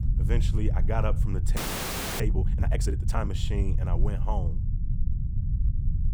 Eventually, I got up from the table and I exited the time machine and I went home.